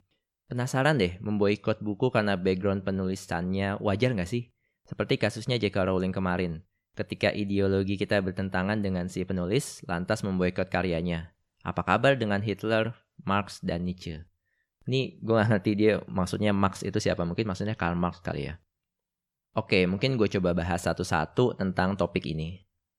Penasaran deh, memboykot buku karena background penulisannya wajar nggak sih? Seperti kasusnya J.K. Rowling kemarin, ketika ideologi kita bertentangan dengan si penulis, lantas memboykot karyanya. Apa kabar dengan Hitler, Marx, dan Nietzsche? Ini gue ngerti dia maksudnya Max itu siapa mungkin maksudnya Karl Marx kali ya. Oke okay, mungkin gue coba bahas satu-satu tentang topik ini.